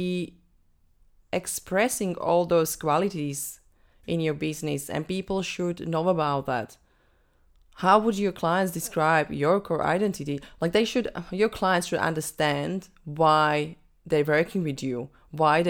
expressing all those qualities in your business and people should know about that how would your clients describe your core identity like they should your clients should understand why they're working with you why